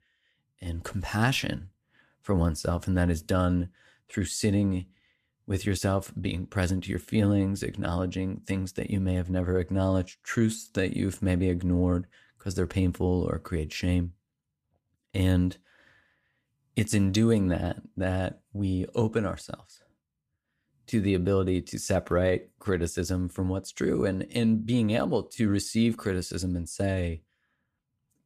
and compassion for oneself. And that is done through sitting with yourself, being present to your feelings, acknowledging things that you may have never acknowledged, truths that you've maybe ignored because they're painful or create shame. And it's in doing that, that we open ourselves. To the ability to separate criticism from what's true and, and being able to receive criticism and say,